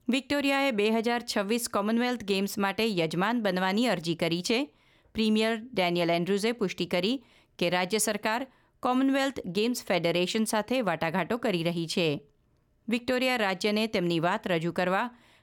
વિક્ટોરિયાએ બે હજાર છવ્વીસ કોમનવેલ્થ ગેમ્સ માટે યજમાન બનવાની અરજી કરી છે પ્રીમિયર ડેનિયલ એન્ડ્રુઝે પુષ્ટિ કરી કે રાજ્ય સરકાર કોમનવેલ્થ ગેમ્સ ફેડરેશન સાથે વાટાઘાટો કરી રહી છે વિક્ટોરિયા રાજ્યને તેમની વાત રજૂ કરવા